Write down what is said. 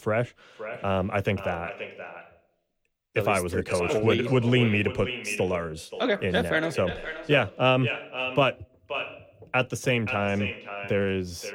um, i think that at if i was the coach a would would lean me to put stellar's okay in yeah, fair out. enough so yeah um, but at the same time there is